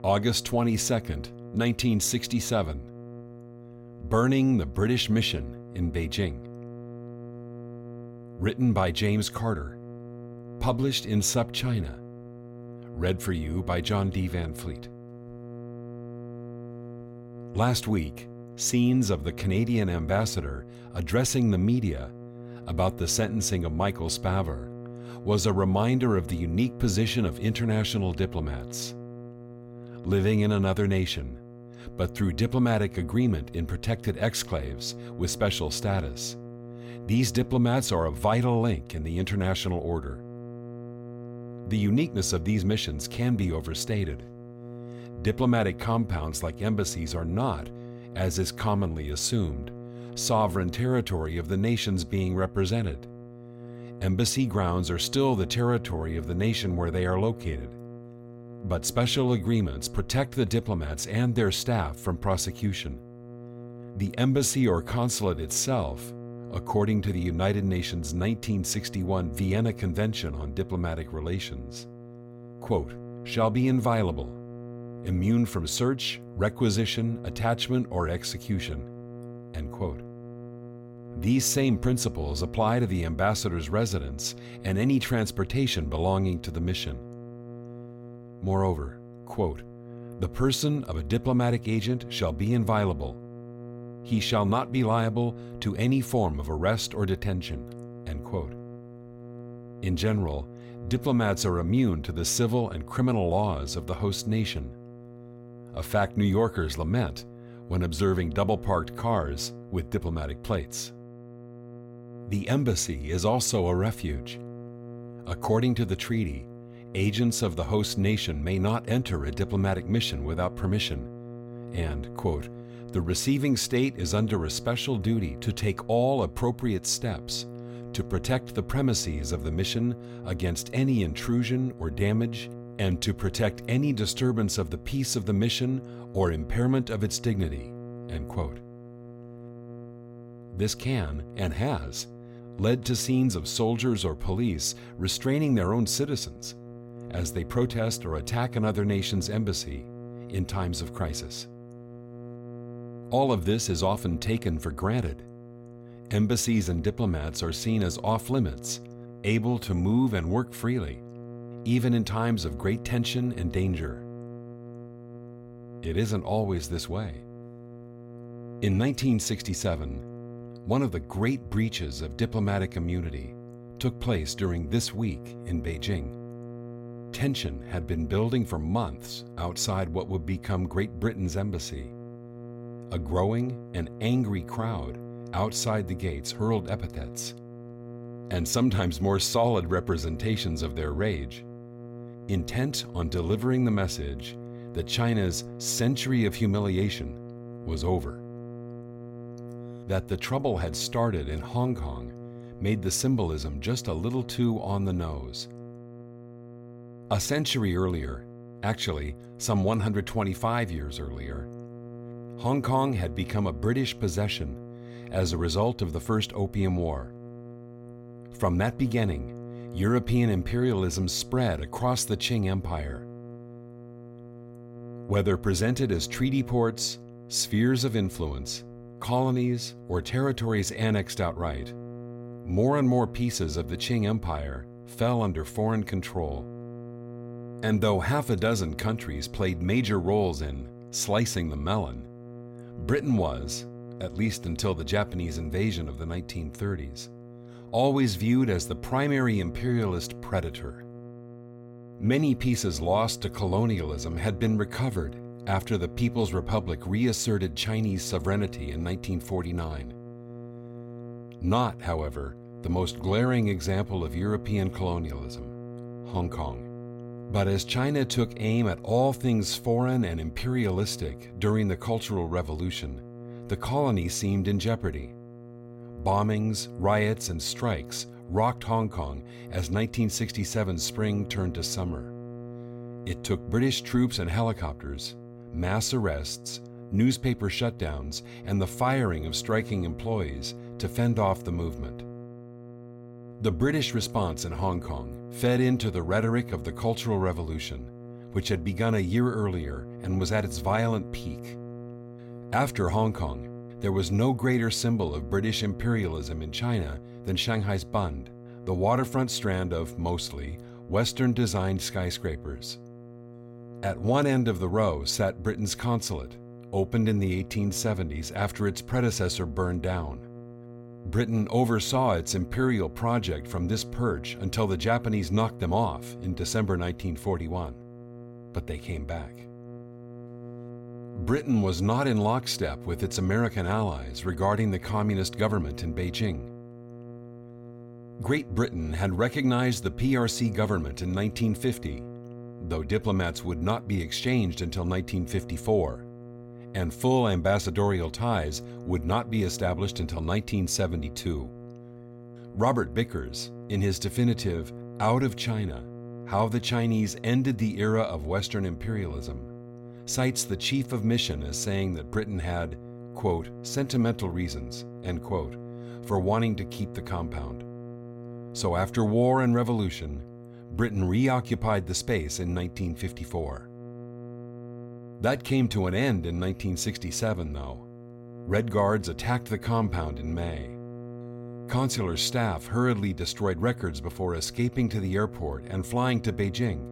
August 22nd, 1967. Burning the British Mission in Beijing. Written by James Carter. Published in Sub China. Read for you by John D. Van Fleet last week scenes of the canadian ambassador addressing the media about the sentencing of michael spavor was a reminder of the unique position of international diplomats living in another nation but through diplomatic agreement in protected exclaves with special status these diplomats are a vital link in the international order the uniqueness of these missions can be overstated Diplomatic compounds like embassies are not, as is commonly assumed, sovereign territory of the nations being represented. Embassy grounds are still the territory of the nation where they are located, but special agreements protect the diplomats and their staff from prosecution. The embassy or consulate itself, according to the United Nations 1961 Vienna Convention on Diplomatic Relations, quote, shall be inviolable. Immune from search, requisition, attachment, or execution. End quote. These same principles apply to the ambassador's residence and any transportation belonging to the mission. Moreover, quote, the person of a diplomatic agent shall be inviolable. He shall not be liable to any form of arrest or detention. End quote. In general, diplomats are immune to the civil and criminal laws of the host nation. A fact New Yorkers lament when observing double parked cars with diplomatic plates. The embassy is also a refuge. According to the treaty, agents of the host nation may not enter a diplomatic mission without permission, and, quote, the receiving state is under a special duty to take all appropriate steps to protect the premises of the mission against any intrusion or damage. And to protect any disturbance of the peace of the mission or impairment of its dignity. End quote. This can, and has, led to scenes of soldiers or police restraining their own citizens as they protest or attack another nation's embassy in times of crisis. All of this is often taken for granted. Embassies and diplomats are seen as off limits, able to move and work freely. Even in times of great tension and danger, it isn't always this way. In 1967, one of the great breaches of diplomatic immunity took place during this week in Beijing. Tension had been building for months outside what would become Great Britain's embassy. A growing and angry crowd outside the gates hurled epithets and sometimes more solid representations of their rage. Intent on delivering the message that China's century of humiliation was over. That the trouble had started in Hong Kong made the symbolism just a little too on the nose. A century earlier, actually some 125 years earlier, Hong Kong had become a British possession as a result of the First Opium War. From that beginning, European imperialism spread across the Qing Empire. Whether presented as treaty ports, spheres of influence, colonies, or territories annexed outright, more and more pieces of the Qing Empire fell under foreign control. And though half a dozen countries played major roles in slicing the melon, Britain was, at least until the Japanese invasion of the 1930s, Always viewed as the primary imperialist predator. Many pieces lost to colonialism had been recovered after the People's Republic reasserted Chinese sovereignty in 1949. Not, however, the most glaring example of European colonialism, Hong Kong. But as China took aim at all things foreign and imperialistic during the Cultural Revolution, the colony seemed in jeopardy bombings, riots, and strikes rocked Hong Kong as 1967 spring turned to summer. It took British troops and helicopters, mass arrests, newspaper shutdowns, and the firing of striking employees to fend off the movement. The British response in Hong Kong fed into the rhetoric of the Cultural Revolution, which had begun a year earlier and was at its violent peak. After Hong Kong there was no greater symbol of British imperialism in China than Shanghai's Bund, the waterfront strand of mostly Western designed skyscrapers. At one end of the row sat Britain's consulate, opened in the 1870s after its predecessor burned down. Britain oversaw its imperial project from this perch until the Japanese knocked them off in December 1941. But they came back. Britain was not in lockstep with its American allies regarding the communist government in Beijing. Great Britain had recognized the PRC government in 1950, though diplomats would not be exchanged until 1954, and full ambassadorial ties would not be established until 1972. Robert Bickers, in his definitive Out of China, How the Chinese Ended the Era of Western Imperialism, Cites the chief of mission as saying that Britain had quote, sentimental reasons, end quote, for wanting to keep the compound. So after war and revolution, Britain reoccupied the space in nineteen fifty four. That came to an end in nineteen sixty seven, though. Red guards attacked the compound in May. Consular staff hurriedly destroyed records before escaping to the airport and flying to Beijing,